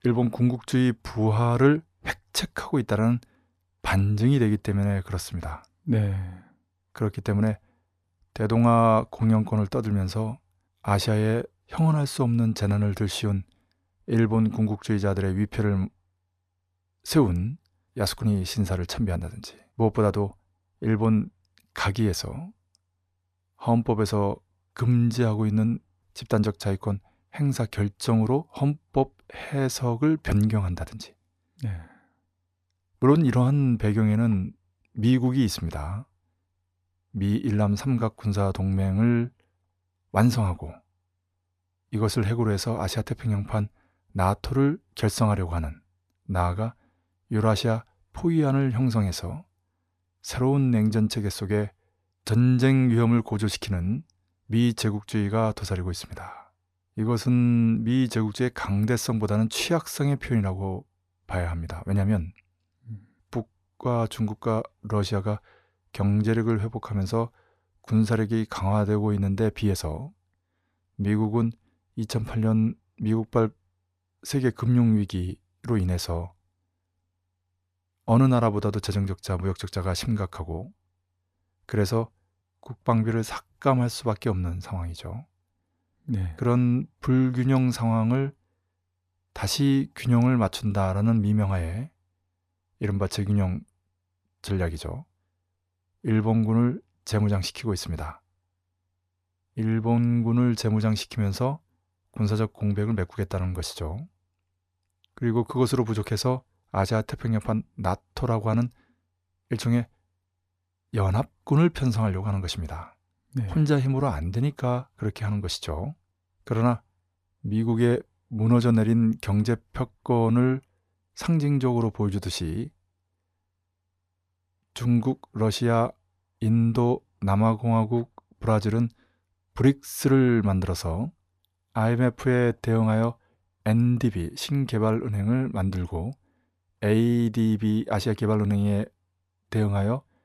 일본 궁극주의 부활을 획책하고 있다는 반증이 되기 때문에 그렇습니다. 네. 그렇기 때문에 대동아 공영권을 떠들면서 아시아에 형언할 수 없는 재난을 들시운 일본 군국주의자들의 위패를 세운 야스쿠니 신사를 참배한다든지 무엇보다도 일본 가기에서 헌법에서 금지하고 있는 집단적 자유권 행사 결정으로 헌법 해석을 변경한다든지 물론 이러한 배경에는 미국이 있습니다. 미 일남 삼각군사 동맹을 완성하고 이것을 해고로 해서 아시아 태평양판 나토를 결성하려고 하는 나아가 유라시아 포위안을 형성해서 새로운 냉전체계 속에 전쟁 위험을 고조시키는 미 제국주의가 도사리고 있습니다. 이것은 미 제국주의 강대성보다는 취약성의 표현이라고 봐야 합니다. 왜냐하면 북과 중국과 러시아가 경제력을 회복하면서 군사력이 강화되고 있는데 비해서 미국은 2008년 미국발 세계금융위기로 인해서 어느 나라보다도 재정적자, 무역적자가 심각하고 그래서 국방비를 삭감할 수밖에 없는 상황이죠. 네. 그런 불균형 상황을 다시 균형을 맞춘다라는 미명하에 이른바 재균형 전략이죠. 일본군을 재무장시키고 있습니다. 일본군을 재무장시키면서 군사적 공백을 메꾸겠다는 것이죠. 그리고 그것으로 부족해서 아시아태평양판 나토라고 하는 일종의 연합군을 편성하려고 하는 것입니다. 네. 혼자 힘으로 안 되니까 그렇게 하는 것이죠. 그러나 미국의 무너져 내린 경제표건을 상징적으로 보여주듯이 중국, 러시아, 인도, 남아공화국, 브라질은 브릭스를 만들어서 IMF에 대응하여 NDB 신개발은행을 만들고 ADB 아시아개발은행에 대응하여